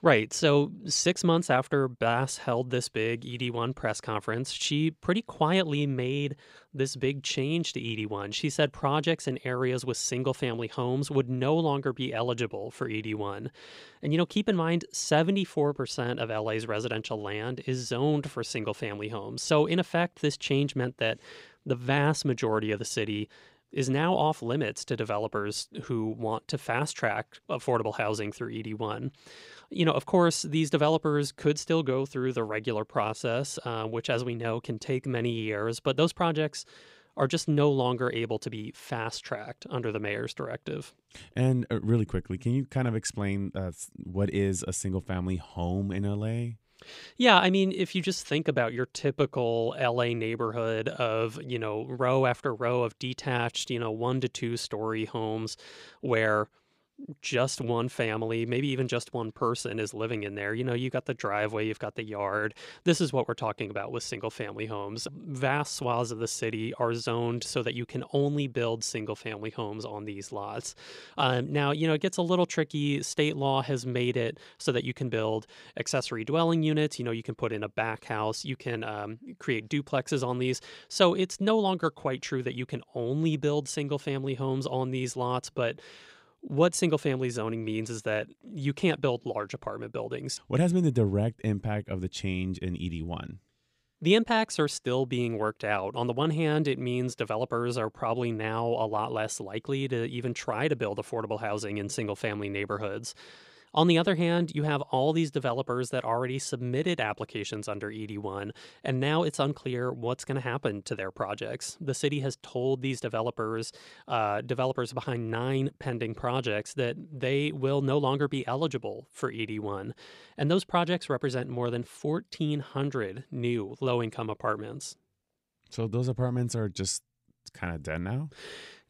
Right. So, six months after Bass held this big ED1 press conference, she pretty quietly made this big change to ED1. She said projects in areas with single family homes would no longer be eligible for ED1. And, you know, keep in mind, 74% of LA's residential land is zoned for single family homes. So, in effect, this change meant that the vast majority of the city is now off limits to developers who want to fast track affordable housing through ed1 you know of course these developers could still go through the regular process uh, which as we know can take many years but those projects are just no longer able to be fast tracked under the mayor's directive and really quickly can you kind of explain uh, what is a single family home in la yeah, I mean, if you just think about your typical LA neighborhood of, you know, row after row of detached, you know, one to two story homes where just one family, maybe even just one person is living in there. You know, you've got the driveway, you've got the yard. This is what we're talking about with single family homes. Vast swaths of the city are zoned so that you can only build single family homes on these lots. Um, now, you know, it gets a little tricky. State law has made it so that you can build accessory dwelling units. You know, you can put in a back house, you can um, create duplexes on these. So it's no longer quite true that you can only build single family homes on these lots, but. What single family zoning means is that you can't build large apartment buildings. What has been the direct impact of the change in ED1? The impacts are still being worked out. On the one hand, it means developers are probably now a lot less likely to even try to build affordable housing in single family neighborhoods. On the other hand, you have all these developers that already submitted applications under ED1, and now it's unclear what's going to happen to their projects. The city has told these developers, uh, developers behind nine pending projects, that they will no longer be eligible for ED1. And those projects represent more than 1,400 new low income apartments. So those apartments are just kind of dead now?